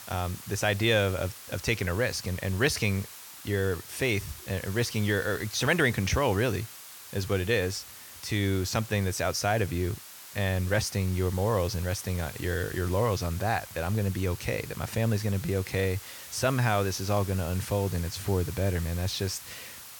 this idea of, of, of taking a risk and, and risking your faith, and risking your or surrendering control, really is what it is to something that's outside of you and resting your morals and resting your your, your laurels on that. That I'm going to be okay. That my family's going to be okay. Somehow this is all going to unfold and it's for the better. Man, that's just.